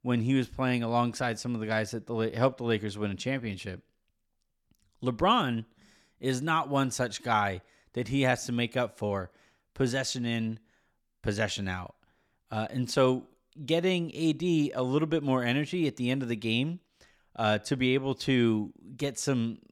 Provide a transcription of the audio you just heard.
when he was playing alongside some of the guys that the L- helped the Lakers win a championship. LeBron is not one such guy that he has to make up for possession in, possession out. Uh, and so getting AD a little bit more energy at the end of the game uh, to be able to get some.